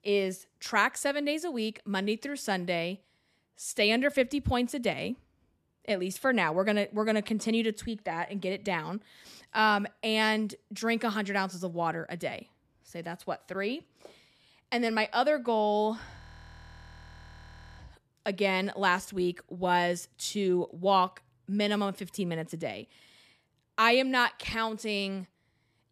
is track seven days a week, Monday through Sunday, stay under 50 points a day at least for now. we're gonna we're gonna continue to tweak that and get it down um, and drink 100 ounces of water a day. Say so that's what three. And then my other goal again last week was to walk minimum 15 minutes a day. I am not counting